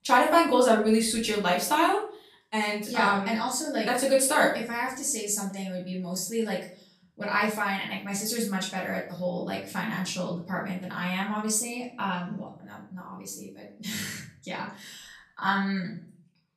try to find goals that really suit your lifestyle and yeah um, and also like that's a good start if i have to say something it would be mostly like what i find and like my sister's much better at the whole like financial department than i am obviously um well not, not obviously but yeah um